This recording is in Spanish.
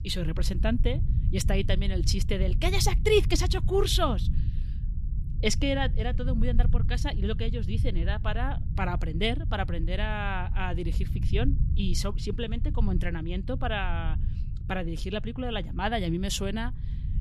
y soy representante. Y está ahí también el chiste del que hayas actriz que se ha hecho cursos. Es que era, era todo muy de andar por casa y lo que ellos dicen, era para, para aprender, para aprender a, a dirigir ficción y so, simplemente como entrenamiento para, para dirigir la película de la llamada. Y a mí me suena.